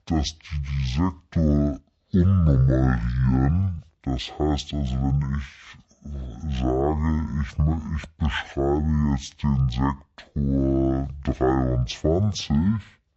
dass die die Sektor umnummerieren. Das heißt also, wenn ich sage, ich ich beschreibe jetzt den Sektor 23,